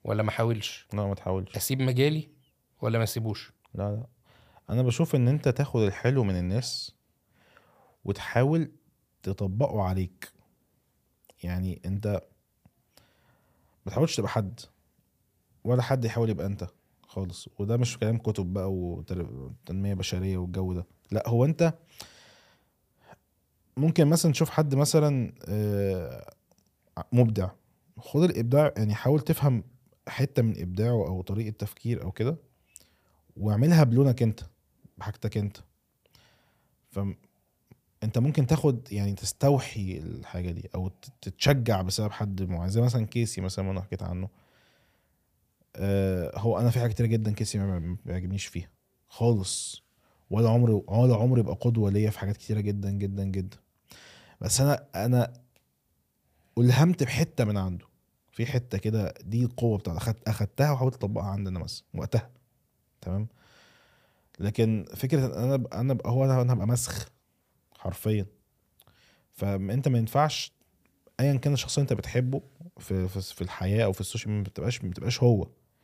ولا ما حاولش. لا ما تحاولش. اسيب مجالي ولا ما اسيبوش؟ لا لا انا بشوف ان انت تاخد الحلو من الناس وتحاول تطبقه عليك. يعني انت ما تحاولش تبقى حد ولا حد يحاول يبقى انت خالص وده مش كلام كتب بقى وتنميه بشريه والجو ده. لا هو انت ممكن مثلا تشوف حد مثلا مبدع. خد الابداع يعني حاول تفهم حته من ابداعه او طريقه تفكير او كده واعملها بلونك انت بحاجتك انت ف انت ممكن تاخد يعني تستوحي الحاجه دي او تتشجع بسبب حد معين زي مثلا كيسي مثلا ما انا حكيت عنه آه هو انا في حاجه كتير جدا كيسي ما بيعجبنيش فيها خالص ولا عمري ولا عمري يبقى قدوه ليا في حاجات كتيره جدا جدا جدا بس انا انا الهمت بحته من عنده في حته كده دي القوه خدت اخدتها وحاولت اطبقها عندنا انا وقتها تمام لكن فكره انا انا هو انا هبقى مسخ حرفيا فانت ما ينفعش ايا كان الشخص انت بتحبه في الحياه او في السوشيال ميديا ما بتبقاش هو